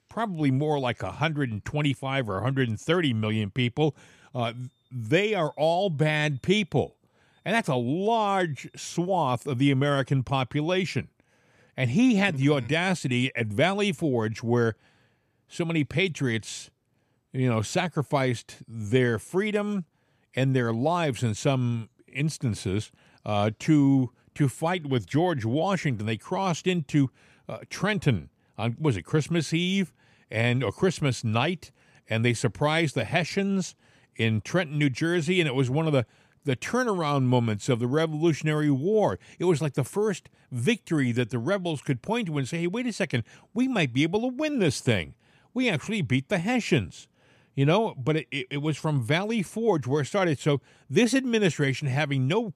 probably more like 125 or 130 million people uh, they are all bad people and that's a large swath of the american population and he had the audacity at valley forge where so many patriots you know sacrificed their freedom and their lives in some instances uh, to, to fight with George Washington. They crossed into uh, Trenton on, was it Christmas Eve and, or Christmas night? And they surprised the Hessians in Trenton, New Jersey. And it was one of the, the turnaround moments of the Revolutionary War. It was like the first victory that the rebels could point to and say, hey, wait a second, we might be able to win this thing. We actually beat the Hessians you know but it, it was from valley forge where it started so this administration having no